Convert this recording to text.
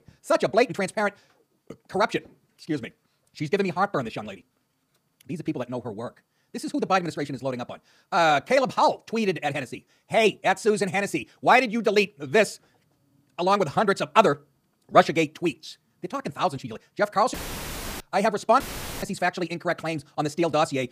Such a blatant, transparent uh, corruption. Excuse me. She's giving me heartburn, this young lady. These are people that know her work. This is who the Biden administration is loading up on. Uh, Caleb Howell tweeted at Hennessy. Hey, at Susan Hennessy, why did you delete this along with hundreds of other Russiagate tweets? They're talking thousands, she. Deleted. Jeff Carlson "I have responded Hennessy's factually incorrect claims on the Steele dossier,